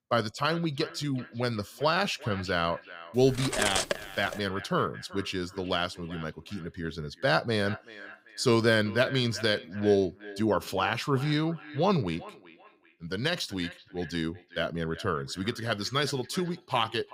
By the time we get to when The Flash comes out, we'll be at Batman Returns, which is the last movie Michael Keaton appears in as Batman. So then that means that we'll do our Flash review one week, and the next week we'll do Batman Returns. So we get to have this nice little two week pocket